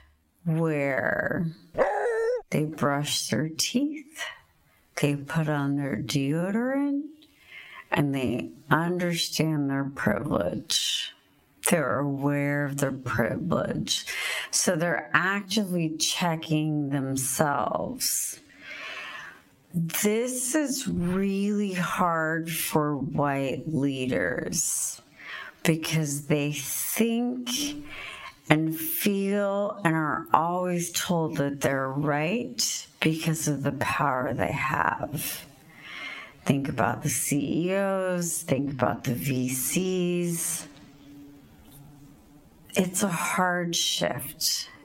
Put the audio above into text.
where they brush their teeth, they put on their deodorant, and they understand their privilege. They're aware of their privilege. So they're actively checking themselves. This is really hard for white leaders because they think and feel and are always told that they're right because of the power they have. Think about the CEOs, think about the VCs. It's a hard shift